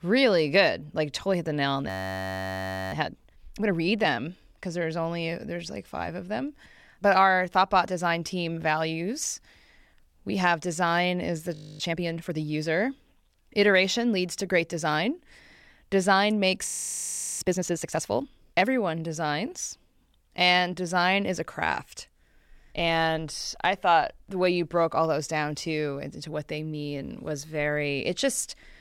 really good. Like, totally hit the nail on the head. I'm going to read them because there's only, there's like five of them. But our ThoughtBot design team values we have design is the champion for the user, iteration leads to great design, design makes businesses successful. Everyone designs, and design is a craft. And I thought the way you broke all those down too into what they mean was very, it just,